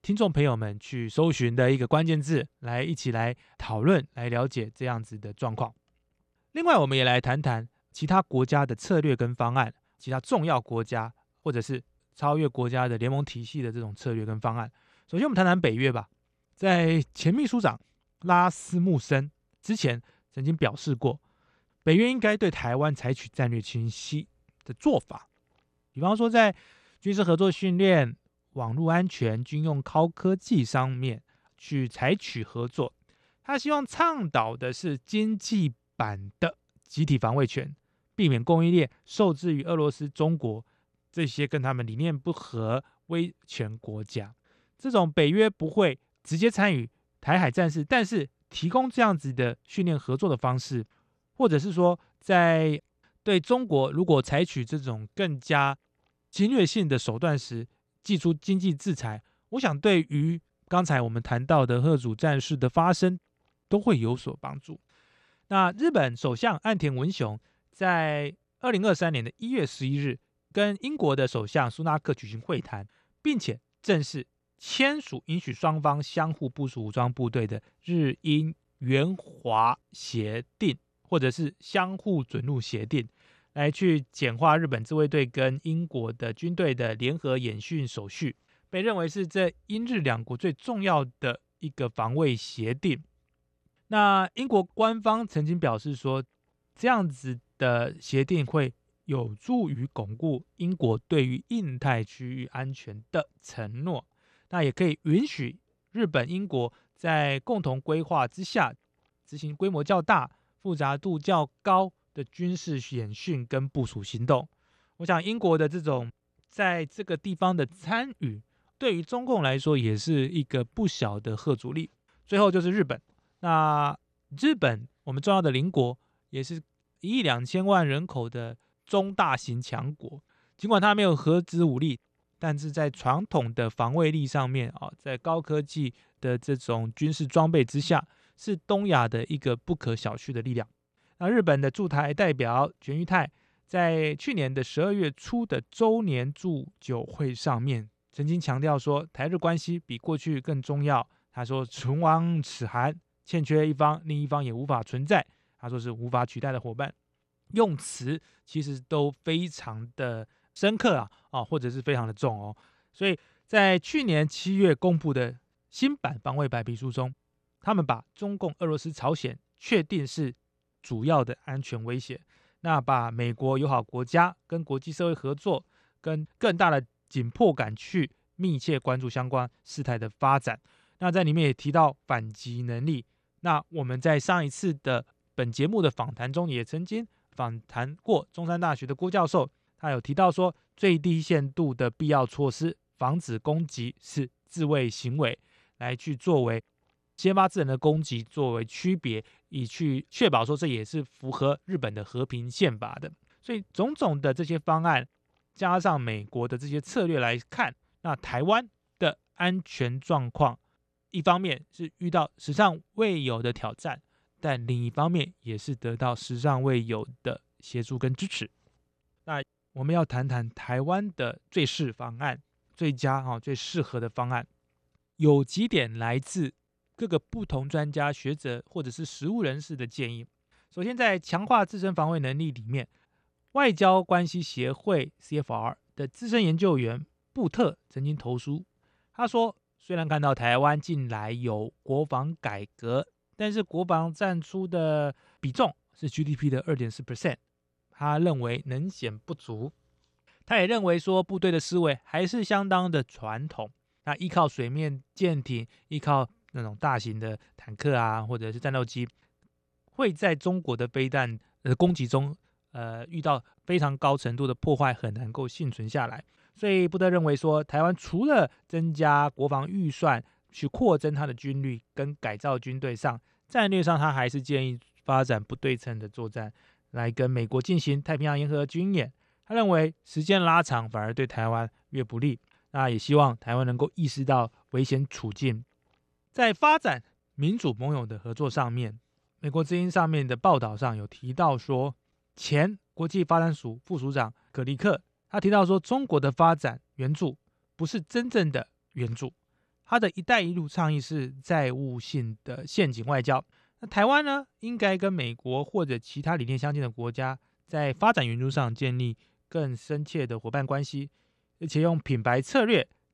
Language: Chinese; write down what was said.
听众朋友们，去搜寻的一个关键字，来一起来讨论，来了解这样子的状况。另外，我们也来谈谈其他国家的策略跟方案，其他重要国家或者是超越国家的联盟体系的这种策略跟方案。首先，我们谈谈北约吧。在前秘书长拉斯穆森之前曾经表示过，北约应该对台湾采取战略清晰的做法，比方说在军事合作训练。网络安全、军用高科技上面去采取合作，他希望倡导的是经济版的集体防卫权，避免供应链受制于俄罗斯、中国这些跟他们理念不合、威权国家。这种北约不会直接参与台海战事，但是提供这样子的训练合作的方式，或者是说在对中国如果采取这种更加侵略性的手段时。祭出经济制裁，我想对于刚才我们谈到的赫主战事的发生，都会有所帮助。那日本首相岸田文雄在二零二三年的一月十一日跟英国的首相苏纳克举行会谈，并且正式签署允许双方相互部署武装部队的日英援华协定，或者是相互准入协定。来去简化日本自卫队跟英国的军队的联合演训手续，被认为是这英日两国最重要的一个防卫协定。那英国官方曾经表示说，这样子的协定会有助于巩固英国对于印太区域安全的承诺。那也可以允许日本、英国在共同规划之下执行规模较大、复杂度较高。的军事演训跟部署行动，我想英国的这种在这个地方的参与，对于中共来说也是一个不小的贺阻力。最后就是日本，那日本我们重要的邻国，也是一亿两千万人口的中大型强国。尽管它没有核子武力，但是在传统的防卫力上面啊，在高科技的这种军事装备之下，是东亚的一个不可小觑的力量。而日本的驻台代表全裕泰在去年的十二月初的周年祝酒会上面，曾经强调说，台日关系比过去更重要。他说“唇亡齿寒，欠缺一方，另一方也无法存在。”他说是无法取代的伙伴，用词其实都非常的深刻啊啊、哦，或者是非常的重哦。所以在去年七月公布的新版防卫白皮书中，他们把中共、俄罗斯、朝鲜确定是。主要的安全威胁，那把美国友好国家跟国际社会合作，跟更大的紧迫感去密切关注相关事态的发展。那在里面也提到反击能力。那我们在上一次的本节目的访谈中，也曾经访谈过中山大学的郭教授，他有提到说，最低限度的必要措施防止攻击是自卫行为来去作为。先发制人的攻击作为区别，以去确保说这也是符合日本的和平宪法的。所以种种的这些方案，加上美国的这些策略来看，那台湾的安全状况，一方面是遇到史上未有的挑战，但另一方面也是得到史上未有的协助跟支持。那我们要谈谈台湾的最适方案、最佳啊、最适合的方案，有几点来自。各个不同专家学者或者是实务人士的建议。首先，在强化自身防卫能力里面，外交关系协会 （C.F.R.） 的资深研究员布特曾经投书，他说：“虽然看到台湾近来有国防改革，但是国防占出的比重是 G.D.P. 的二点四 percent。他认为能显不足。他也认为说，部队的思维还是相当的传统，那依靠水面舰艇，依靠。”那种大型的坦克啊，或者是战斗机，会在中国的飞弹呃攻击中呃遇到非常高程度的破坏，很难够幸存下来。所以不得认为说，台湾除了增加国防预算去扩增他的军力跟改造军队上，战略上他还是建议发展不对称的作战来跟美国进行太平洋沿合军演。他认为时间拉长反而对台湾越不利。那也希望台湾能够意识到危险处境。在发展民主盟友的合作上面，美国之音上面的报道上有提到说，前国际发展署副署长葛利克，他提到说，中国的发展援助不是真正的援助，他的一带一路倡议是债务性的陷阱外交。那台湾呢，应该跟美国或者其他理念相近的国家，在发展援助上建立更深切的伙伴关系，而且用品牌策略